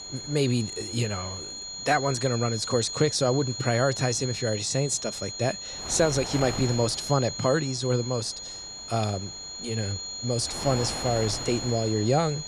Maybe, you know, that one's going to run its course quick. So I wouldn't prioritize him if you're already saying stuff like that. Sounds like he might be the most fun at parties or the most, um, you know, most fun as far as dating while you're young.